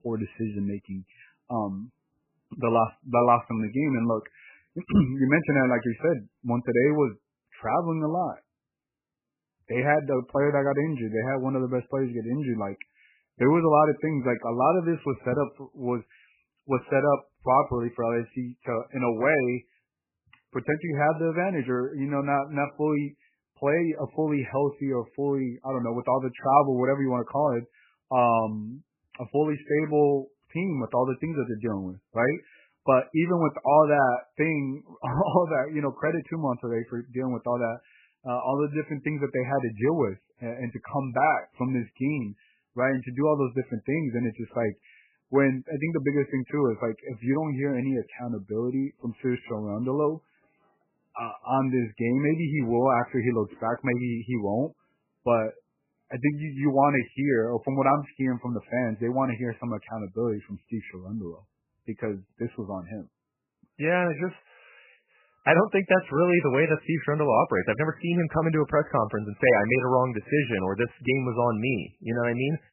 decision making, um, the last the last time in the game. And look, you mentioned that like you said, one today was traveling a lot. They had the player that got injured. They had one of the best players get injured. Like there was a lot of things. Like a lot of this was set up for, was was set up properly for LFC to in a way potentially have the advantage or you know not not fully. Play a fully healthy or fully, I don't know, with all the travel, whatever you want to call it, um, a fully stable team with all the things that they're dealing with, right? But even with all that thing, all that, you know, credit to Monterey for dealing with all that, uh, all the different things that they had to deal with and, and to come back from this game, right? And to do all those different things. And it's just like, when I think the biggest thing too is like, if you don't hear any accountability from Serious Rondolo, uh, on this game maybe he will after he looks back maybe he won't but i think you, you want to hear or from what i'm hearing from the fans they want to hear some accountability from steve Sharundalo because this was on him yeah and i just i don't think that's really the way that steve Sharundalo operates i've never seen him come into a press conference and say i made a wrong decision or this game was on me you know what i mean